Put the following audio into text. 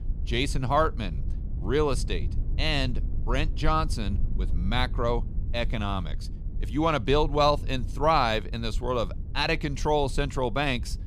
Jason Hartman, real estate. And Brent Johnson with Macro economics. If you want to build wealth and thrive in this world of out of control, central banks